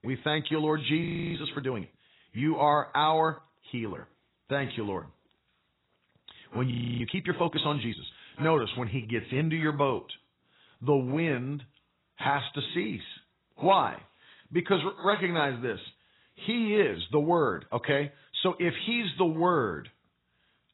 we thank you lord jesus for doing it you are our healer thank you lord when you keep your focus on jesus notice when he gets into your boat the wind has to cease why because recognize this he is the word okay so if he's the word